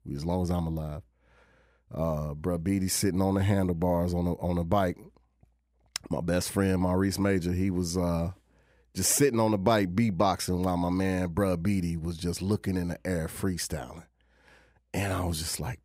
as long as I'm alive. Uh, bruh, Beattie sitting on the handlebars on a, on a bike. My best friend, Maurice major. He was, uh, just sitting on the bike, beatboxing while my man, Bruh Beatty, was just looking in the air, freestyling. And I was just like,